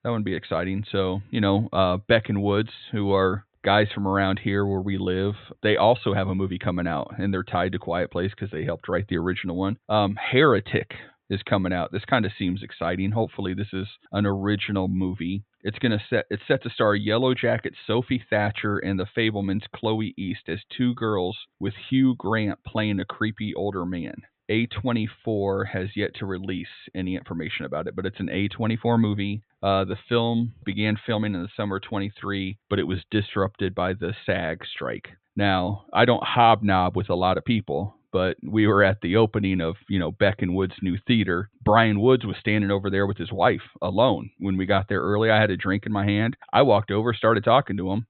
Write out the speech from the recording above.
That wouldn't be exciting. So, you know, uh, Beck and Woods, who are guys from around here where we live, they also have a movie coming out and they're tied to Quiet Place because they helped write the original one. Um Heretic is coming out. This kind of seems exciting. Hopefully this is an original movie it's going to set it's set to star yellow jacket sophie thatcher and the fableman's chloe east as two girls with hugh grant playing a creepy older man a24 has yet to release any information about it but it's an a24 movie uh, the film began filming in the summer of 23 but it was disrupted by the sag strike now i don't hobnob with a lot of people but we were at the opening of, you know, Beck and Woods' new theater. Brian Woods was standing over there with his wife alone when we got there early. I had a drink in my hand. I walked over, started talking to him.